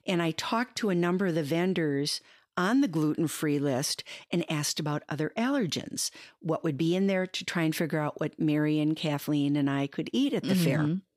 And I talked to a number of the vendors on the gluten free list and asked about other allergens, what would be in there to try and figure out what Mary and Kathleen and I could eat at the mm-hmm. fair.